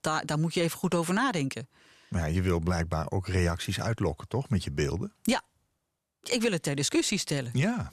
daar, daar moet je even goed over nadenken. Maar ja, je wil blijkbaar ook reacties uitlokken, toch? Met je beelden? Ja, ik wil het ter discussie stellen. Ja.